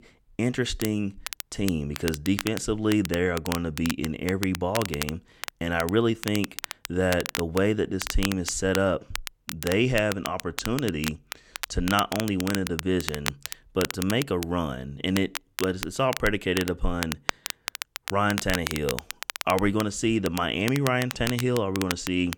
interesting team because defensively they are going to be in every ball game, and I really think that the way that this team is set up, they have an opportunity to not only win a division but to make a run, and it. But it's all predicated upon Ryan Tannehill. Are we going to see the Miami Ryan Tannehill? Or are we going to see